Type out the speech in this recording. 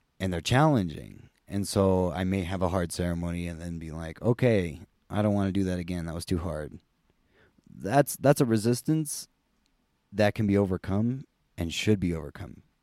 and they're challenging. And so I may have a hard ceremony and then be like, "Okay, I don't want to do that again. That was too hard." That's that's a resistance that can be overcome and should be overcome.